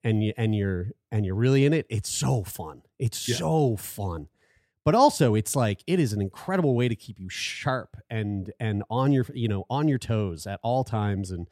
and you, and you're, and you're really in it, it's so fun. It's yeah. so fun. But also it's like it is an incredible way to keep you sharp and and on your you know on your toes at all times. And